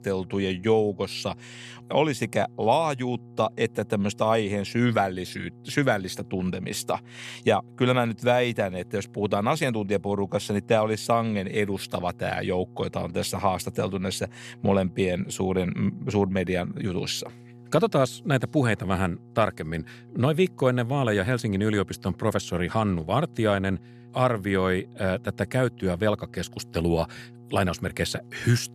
joukossa oli sekä laajuutta että tämmöistä aiheen syvällisyyttä, syvällistä tuntemista. Ja kyllä mä nyt väitän, että jos puhutaan asiantuntijaporukassa, niin tämä oli sangen edustava tämä joukkoita on tässä haastateltu näissä molempien suurmedian suur jutuissa. Katsotaan näitä puheita vähän tarkemmin. Noin viikko ennen vaaleja Helsingin yliopiston professori Hannu Vartiainen arvioi äh, tätä käyttöä velkakeskustelua lainausmerkeissä